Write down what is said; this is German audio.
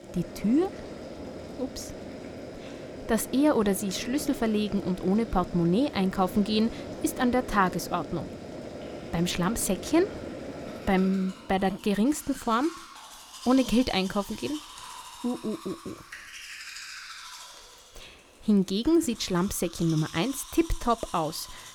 Die Tür? Ups. Dass er oder sie Schlüssel verlegen und ohne Portemonnaie einkaufen gehen, ist an der Tagesordnung. Beim Schlammsäckchen, beim bei der geringsten Form, ohne Geld einkaufen gehen? Uh, uh, uh, uh. Hingegen sieht Schlampsäckchen Nummer 1 tiptop aus,